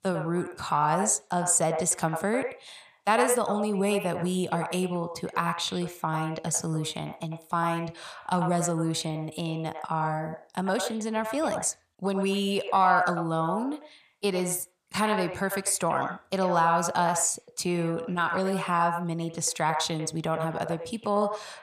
the root cause of said discomfort, that is the only way that we are able to actually find a solution and find a resolution in our emotions and our feelings. When we are alone, it is kind of a perfect storm. It allows us to not really have many distractions. We don't have other people